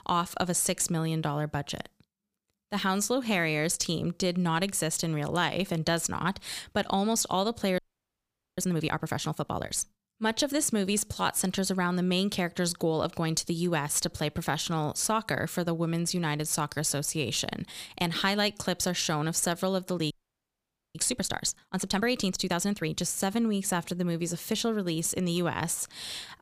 off of a $6 million budget. The Hounslow Harriers team did not exist in real life and does not, but almost all the players in the movie are professional footballers. Much of this movie's plot centers around the main character's goal of going to the U.S. to play professional soccer for the Women's United Soccer Association, and highlight clips are shown of several of the league's superstars. On September 18, 2003, just seven weeks after the movie's official release in the U.S.,